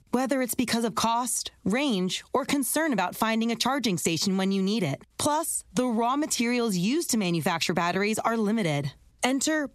whether it's because of cost, range, or concern about finding a charging station when you need it. Plus, the raw materials used to manufacture batteries are limited. Enter